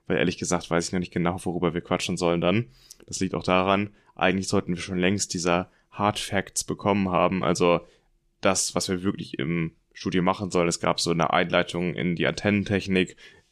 Weil ehrlich gesagt, weiß ich noch nicht genau, worüber wir quatschen sollen dann. Das liegt auch daran, eigentlich sollten wir schon längst diese Hard Facts bekommen haben. Also das, was wir wirklich im Studio machen sollen. Es gab so eine Einleitung in die Antennentechnik,